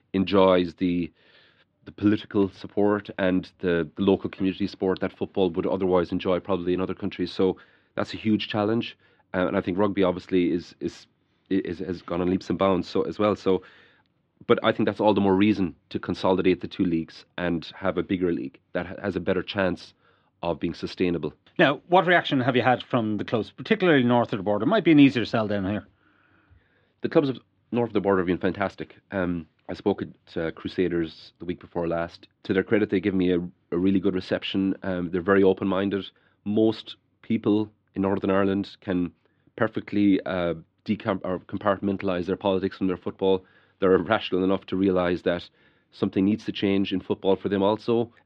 enjoys the the political support and the, the local community sport that football would otherwise enjoy, probably in other countries. So that's a huge challenge, uh, and I think rugby obviously is is, is is has gone on leaps and bounds so as well. So. But I think that's all the more reason to consolidate the two leagues and have a bigger league that has a better chance of being sustainable. Now, what reaction have you had from the clubs, particularly north of the border? It might be an easier sell down here. The clubs north of the border have been fantastic. Um, I spoke to Crusaders the week before last. To their credit, they give me a, a really good reception. Um, they're very open minded. Most people in Northern Ireland can perfectly uh, decomp- compartmentalise their politics from their football. They're rational enough to realise that something needs to change in football for them also,